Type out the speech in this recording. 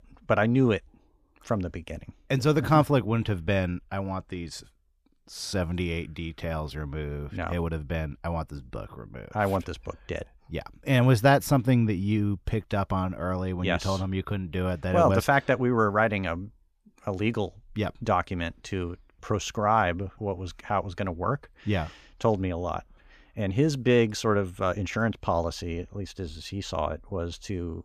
but i knew it from the beginning and it, so the uh-huh. conflict wouldn't have been i want these 78 details removed no. it would have been i want this book removed i want this book dead yeah. And was that something that you picked up on early when yes. you told him you couldn't do it? That well, it was... the fact that we were writing a, a legal yep. document to proscribe what was how it was going to work. Yeah. Told me a lot. And his big sort of uh, insurance policy, at least as he saw it, was to